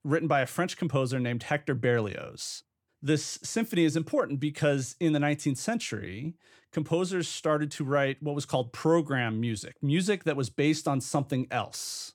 written by a french composer named hector berlioz this symphony is important because in the 19th century composers started to write what was called program music music that was based on something else